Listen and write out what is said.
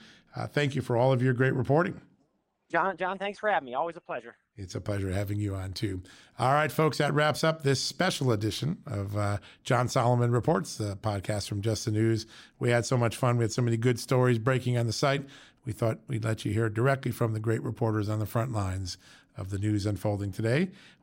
uh, thank you for all of your great reporting. John John, thanks for having me. Always a pleasure. It's a pleasure having you on too. All right, folks, that wraps up this special edition of uh, John Solomon Reports, the podcast from Just the News. We had so much fun. We had so many good stories breaking on the site. We thought we'd let you hear directly from the great reporters on the front lines of the news unfolding today.